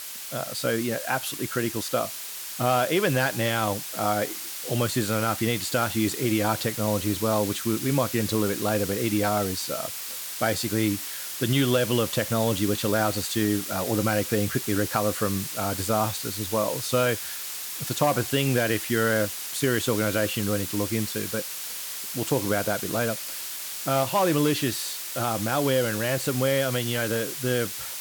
so, yeah, absolutely critical stuff. Uh, even that now uh, almost isn't enough. You need to start to use EDR technology as well, which we, we might get into a little bit later. But EDR is uh, basically the new level of technology which allows us to uh, automatically and quickly recover from uh, disasters as well. So, it's the type of thing that if you're a Serious organization you really need to look into, but we'll talk about that a bit later. Uh, highly malicious uh, malware and ransomware. I mean, you know, the, the,